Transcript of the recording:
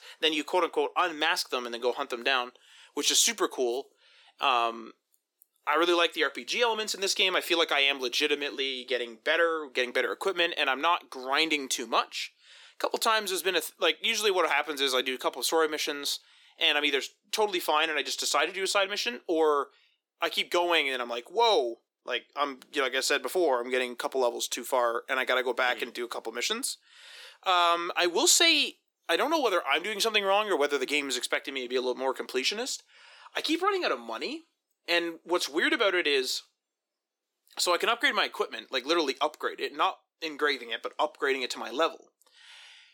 Then you quote unquote unmask them and then go hunt them down, which is super cool. Um, I really like the RPG elements in this game. I feel like I am legitimately getting better, getting better equipment, and I'm not grinding too much. Couple times has been a th- like. Usually, what happens is I do a couple of story missions, and I'm either totally fine, and I just decide to do a side mission, or I keep going, and I'm like, "Whoa!" Like I'm, you know like I said before, I'm getting a couple levels too far, and I gotta go back mm. and do a couple missions. Um, I will say I don't know whether I'm doing something wrong or whether the game is expecting me to be a little more completionist. I keep running out of money, and what's weird about it is, so I can upgrade my equipment, like literally upgrade it, not engraving it, but upgrading it to my level.